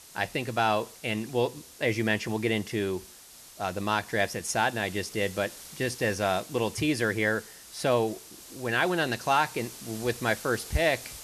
I think about and well, as you mentioned, we'll get into. Uh, the mock drafts that Sod and I just did, but just as a little teaser here. So, when I went on the clock and with my first pick